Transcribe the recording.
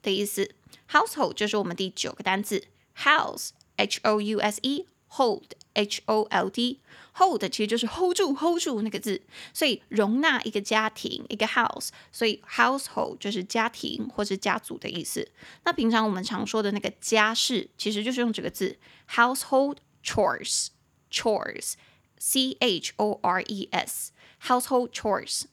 就是我們第九個單字, house, h-o-u-s-e, Hold, H-O-L-D, Hold 其实就是 hold 住 hold 住那个字，所以容纳一个家庭一个 house，所以 household 就是家庭或是家族的意思。那平常我们常说的那个家事，其实就是用这个字 household chores, chores, C-H-O-R-E-S, household chores